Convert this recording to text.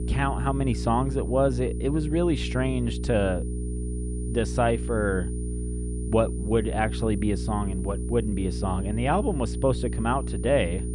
count how many songs it was it, it was really strange to decipher what would actually be a song and what wouldn't be a song and the album was supposed to come out today